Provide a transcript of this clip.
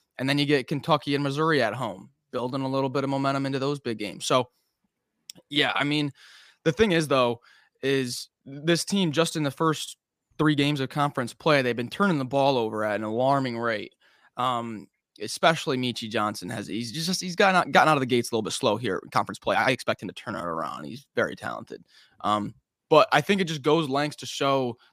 And then you get Kentucky and Missouri at home, building a little bit of momentum into those big games. So, yeah, I mean, the thing is, though, is this team just in the first three games of conference play, they've been turning the ball over at an alarming rate. Um, especially Michi Johnson has, he's just, he's gotten out out of the gates a little bit slow here in conference play. I, I expect him to turn it around. He's very talented. Um, but I think it just goes lengths to show